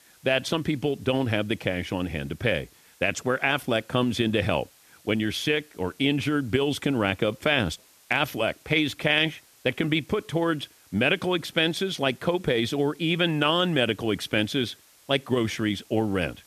that some people don't have the cash on hand to pay. That's where Affleck comes in to help. When you're sick or injured, bills can rack up fast affleck pays cash that can be put towards medical expenses like copays or even non-medical expenses like groceries or rent